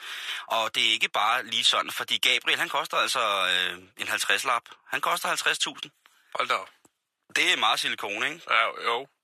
Og det er ikke bare lige sådan, fordi Gabriel, han koster altså øh, en 50-lap. Han koster 50.000. Hold da op. Det er silikon, ikke? Ja, jo. Og